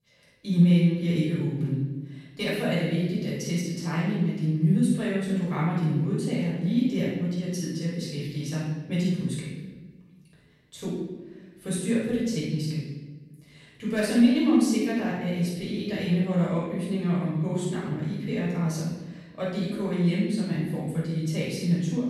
E-mailen bliver ikke åbnet. Derfor er det vigtigt at teste timingen af dine nyhedsbreve, så du rammer dine modtagere lige der, hvor de har tid til at beskæftige sig med dit budskab. 2. Forstyr på det tekniske. Du bør som minimum sikre dig at SPE, der indeholder oplysninger om hostnavn og IP-adresser, og DKIM, som er en form for digital signatur,